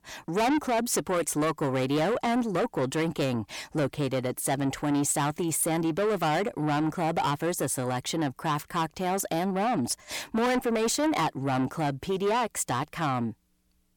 Rum Club supports local radio and local drinking. Located at 720 Southeast Sandy Boulevard, Rum Club offers a selection of craft cocktails and rums. More information at rumclubpdx.com.